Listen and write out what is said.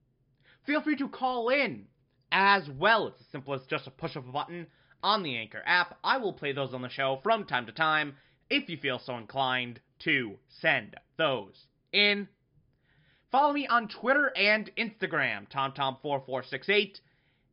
feel free to call in as well it's as simple as just a push of a button on the anchor app i will play those on the show from time to time if you feel so inclined to send those in follow me on twitter and instagram tomtom4468